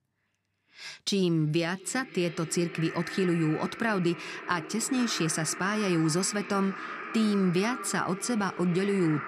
Čím viac sa tieto cirkvy odchylujú od pravdy a tesnejšie sa spájajú so svetom, tým viac sa od seba oddelujú